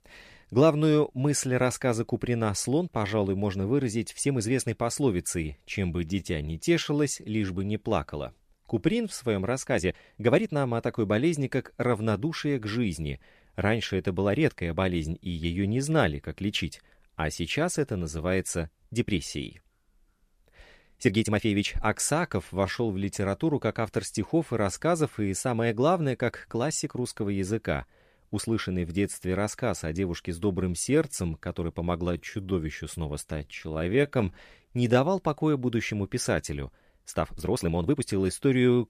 Главную мысль рассказа Куприна слон, пожалуй, можно выразить всем известной пословицей: чем бы дитя не тешилось, лишь бы не плакало. Куприн в своем рассказе говорит нам о такой болезни, как равнодушие к жизни. Раньше это была редкая болезнь, и ее не знали, как лечить, а сейчас это называется депрессией. Сергей Тимофеевич Аксаков вошел в литературу как автор стихов и рассказов, и самое главное, как классик русского языка. Услышанный в детстве рассказ о девушке с добрым сердцем, которая помогла чудовищу снова стать человеком, не давал покоя будущему писателю. Став взрослым, он выпустил историю